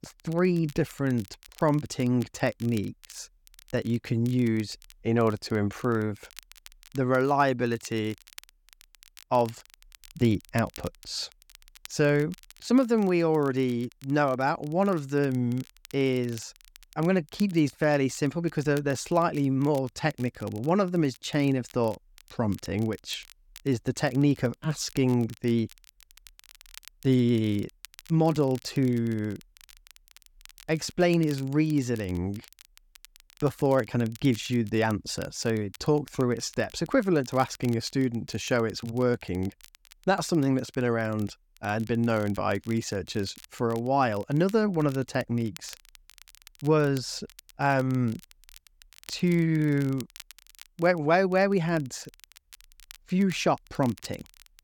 three different prompting techniques that you can use in order to improve the reliability of the outputs. So some of them we already know about. One of them is. I'm going to keep these fairly simple because they're, they're slightly more technical. But one of them is chain of thought prompting, which is the technique of asking the the model to explain his reasoning before it kind of gives you the answer. So talk through its steps, equivalent to asking a student to show it's working. That's something that's been around and been known by researchers for a while. Another one of the techniques. Was um, to where, where, where we had few shot prompting.